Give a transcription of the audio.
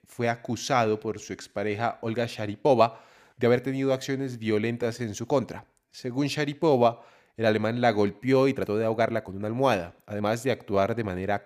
fue acusado por su expareja Olga Sharipova de haber tenido acciones violentas en su contra. Según Sharipova, el alemán la golpeó y trató de ahogarla con una almohada, además de actuar de manera